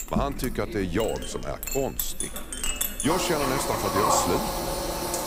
men han tycker att det är jag som är konstig. Jag känner nästan för att jag har slut med honom.